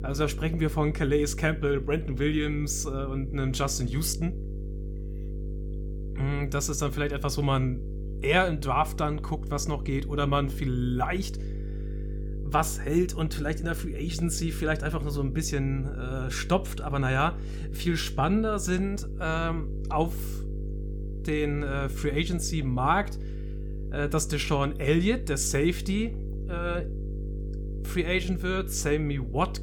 Also da sprechen wir von Calais Campbell, Brandon Williams äh, und einem Justin Houston. Das ist dann vielleicht etwas, wo man eher im Draft dann guckt, was noch geht oder man vielleicht was hält und vielleicht in der Free Agency vielleicht einfach nur so ein bisschen äh, stopft. Aber naja, viel spannender sind... Ähm, auf den äh, Free Agency-Markt, äh, dass der Sean Elliott, der Safety äh, Free Agent wird, Sammy